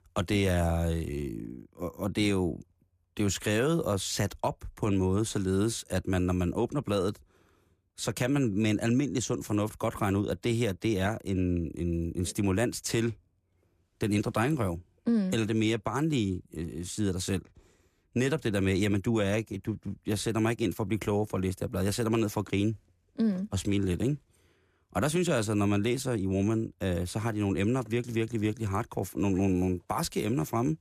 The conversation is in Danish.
Mm. Og, det er, øh, og, og det, er jo, det er jo skrevet og sat op på en måde, således at man, når man åbner bladet, så kan man med en almindelig sund fornuft godt regne ud, at det her det er en, en, en stimulans til den indre drengrøv. Mm. Eller det mere barnlige øh, side af dig selv. Netop det der med, at du, du, jeg sætter mig ikke ind for at blive klogere for at læse det her blad, jeg sætter mig ned for at grine mm. og smile lidt, ikke? Og der synes jeg altså, når man læser i Woman, øh, så har de nogle emner, virkelig, virkelig, virkelig hardcore, nogle, nogle, nogle barske emner fremme,